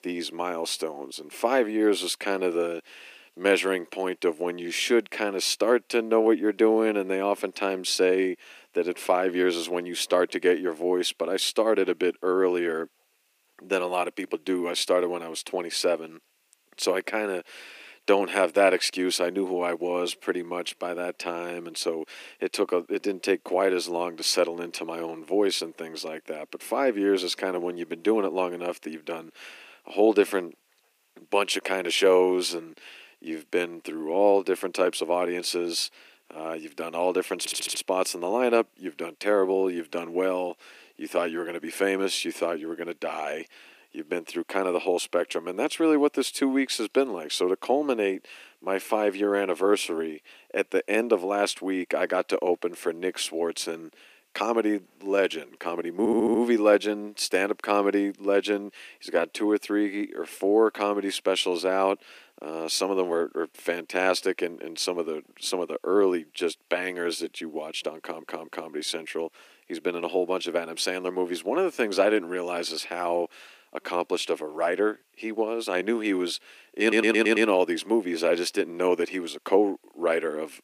these milestones. And five years is kind of the measuring point of when you should kind of start to know what you're doing. And they oftentimes say that at five years is when you start to get your voice. But I started a bit earlier than a lot of people do. I started when I was 27. So I kind of. Don't have that excuse. I knew who I was pretty much by that time, and so it took a, it didn't take quite as long to settle into my own voice and things like that. But five years is kind of when you've been doing it long enough that you've done a whole different bunch of kind of shows, and you've been through all different types of audiences. Uh, you've done all different spots in the lineup. You've done terrible. You've done well. You thought you were going to be famous. You thought you were going to die. You've been through kind of the whole spectrum, and that's really what this two weeks has been like. So to culminate my five year anniversary at the end of last week, I got to open for Nick Swartzen, comedy legend, comedy movie legend, stand up comedy legend. He's got two or three or four comedy specials out. Uh, some of them were, were fantastic, and and some of the some of the early just bangers that you watched on Comedy Central. He's been in a whole bunch of Adam Sandler movies. One of the things I didn't realize is how accomplished of a writer he was. I knew he was in all these movies. I just didn't know that he was a co writer of